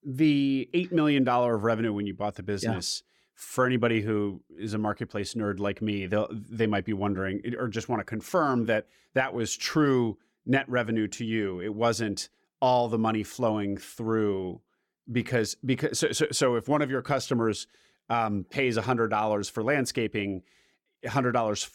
the eight million dollar of revenue when you bought the business, yeah. for anybody who is a marketplace nerd like me, they they might be wondering or just want to confirm that that was true net revenue to you. It wasn't all the money flowing through because because so so if one of your customers um, pays hundred dollars for landscaping hundred dollars